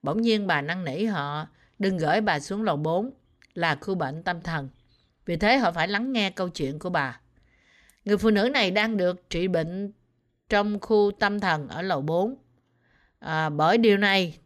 Bỗng nhiên bà năn nỉ họ, đừng gửi bà xuống lầu 4 là khu bệnh tâm thần. Vì thế họ phải lắng nghe câu chuyện của bà. Người phụ nữ này đang được trị bệnh trong khu tâm thần ở lầu 4. À, bởi điều này